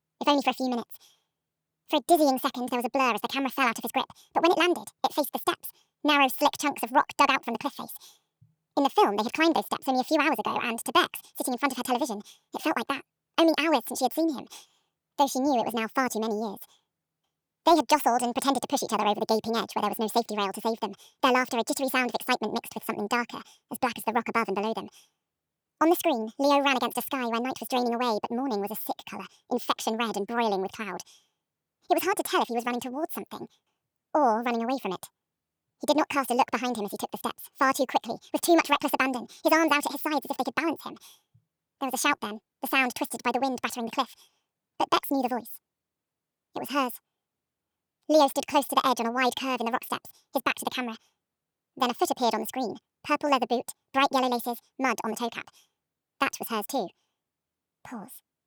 if only for a few minutes. For a dizzying second, there was a blur as the camera fell out of his grip, but when it landed, it faced the steps. Narrow, slick chunks of rock dug out from the cliff face. In the film, they had climbed those steps only a few hours ago, and to Bex, sitting in front of her television, it felt like that only hours since she had seen him, though she knew it was now far too many years. They had jostled and pretended to push each other over the gaping edge where there was no safety rail to save them, their laughter a jittery sound of excitement mixed with something darker. As black as the rock above and below them. On the screen, Leo ran against a sky where night was draining away, but morning was a sick colour, infection red and broiling with cloud. It was hard to tell if he was running towards something or running away from it. He did not cast a look behind him as he took the steps, far too quickly, with too much reckless abandon, his arms out at his sides as if they could balance him. There was a shout then the sound twisted by the wind battering the cliff. But Bex knew the voice. It was hers. Leo stood close to the edge on a wide curve in the rock steps, his back to the camera. Then a foot appeared on the screen. Purple leather boot, bright yellow laces, mud on the toe cap. That was hers too. Pause.